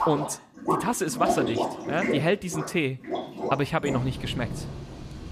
und die Tasse ist wasserdicht. Ja, die hält diesen Tee, aber ich habe ihn noch nicht geschmeckt.